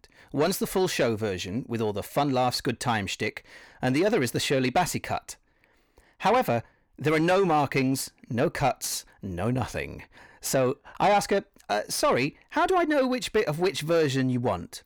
One's the full show version with all the fun laughs, good time shtick, and the other is the Shirley Bassey cut. However, there are no markings, no cuts, no nothing. So I ask her, uh, sorry, how do I know which bit of which version you want?